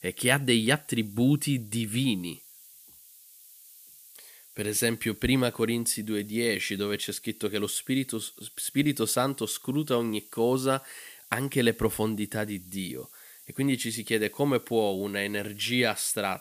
e che ha degli attributi divini. Per esempio 1 Corinzi 2.10 dove c'è scritto che lo Spirito, Spirito Santo scruta ogni cosa, anche le profondità di Dio. E quindi ci si chiede come può un'energia